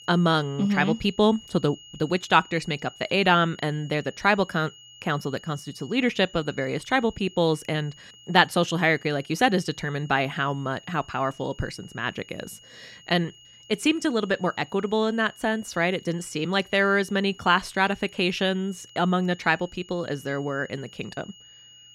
among mm-hmm. tribal people. So the the witch doctors make up the Adam, and they're the tribal con- council that constitutes the leadership of the various tribal peoples. And that social hierarchy, like you said, is determined by how much how powerful a person's magic is. And it seemed a little bit more equitable in that sense, right? It didn't seem like there were as many class stratifications among the tribal people as there were in the kingdom.